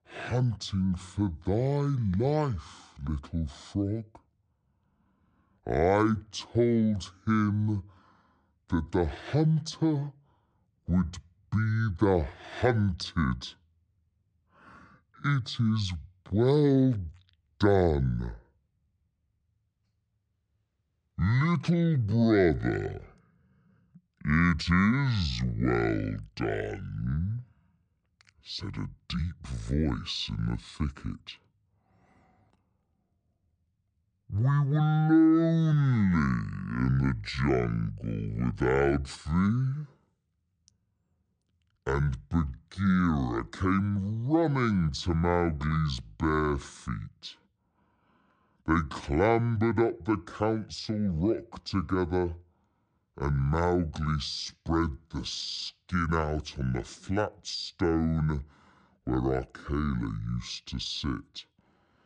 hunting for thy life, little frog. I told him that the hunter would be the hunted. It is well done. Little brother, it is well done, said a deep voice in the thicket. We were lonely in the jungle without thee. And Bagheera came running to Mowgli's bare feet. They clambered up the council rock together, and Mowgli spread the skin out on the flat stone where Arkela used to sit